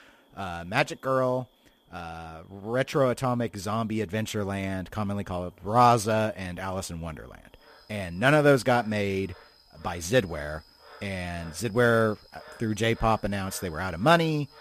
uh, Magic Girl. Uh, retro Atomic Zombie Adventureland, commonly called Raza, and Alice in Wonderland. And none of those got made by Zidware. And Zidware, through J-Pop, announced they were out of money.